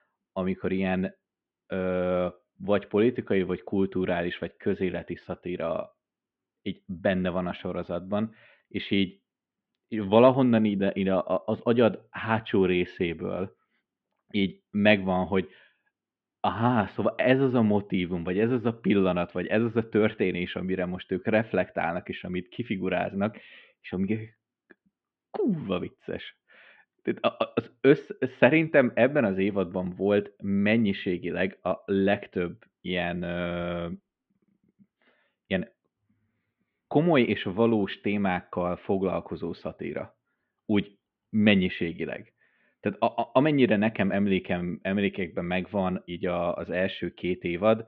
amikor ilyen ö, vagy politikai, vagy kulturális, vagy közéleti szatira, így benne van a sorozatban, és így, így valahonnan ide az agyad hátsó részéből, így megvan, hogy Aha, szóval ez az a motívum, vagy ez az a pillanat, vagy ez az a történés, amire most ők reflektálnak, és amit kifiguráznak, és ami amikor... kúva vicces. Az össz... Szerintem ebben az évadban volt mennyiségileg a legtöbb ilyen, ö... ilyen komoly és valós témákkal foglalkozó szatéra. Úgy mennyiségileg. Tehát a, amennyire nekem emléke, emlékekben megvan így a, az első két évad,